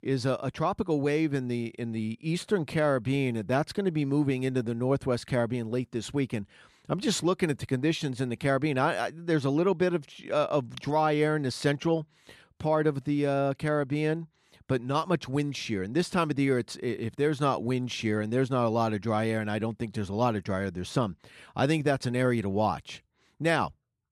Is a, a tropical wave in the in the eastern Caribbean that's going to be moving into the Northwest Caribbean late this week, and I'm just looking at the conditions in the Caribbean I, I, there's a little bit of uh, of dry air in the central part of the uh, Caribbean, but not much wind shear and this time of the year it's if there's not wind shear and there's not a lot of dry air, and I don't think there's a lot of dry air there's some. I think that's an area to watch now.